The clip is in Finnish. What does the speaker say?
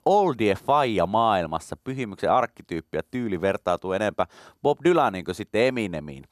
oldie ja maailmassa pyhimyksen arkkityyppi ja tyyli vertautuu enempää Bob Dylanin niin sitten Eminemiin.